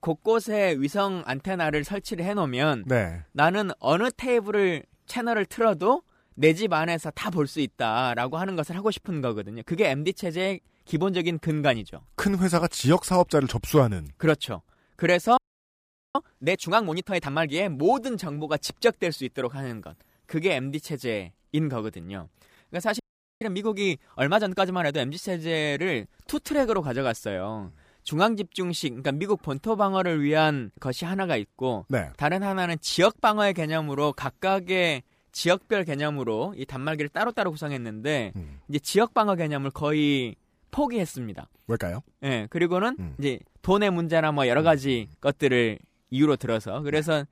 곳곳에 위성 안테나를 설치를 해놓으면 네. 나는 어느 테이블을 채널을 틀어도 내집 안에서 다볼수 있다라고 하는 것을 하고 싶은 거거든요. 그게 MD 체제 기본적인 근간이죠. 큰 회사가 지역 사업자를 접수하는. 그렇죠. 그래서 내 중앙 모니터의 단말기에 모든 정보가 집적될 수 있도록 하는 것. 그게 MD체제인 거거든요. 그러니까 사실은 미국이 얼마 전까지만 해도 MD체제를 투 트랙으로 가져갔어요. 중앙 집중식, 그러니까 미국 본토 방어를 위한 것이 하나가 있고, 네. 다른 하나는 지역 방어의 개념으로 각각의 지역별 개념으로 이 단말기를 따로따로 구성했는데, 음. 이제 지역 방어 개념을 거의 포기했습니다. 뭘까요? 예, 네, 그리고는 음. 이제 돈의 문제나 뭐 여러 가지 음. 것들을 이유로 들어서 그래서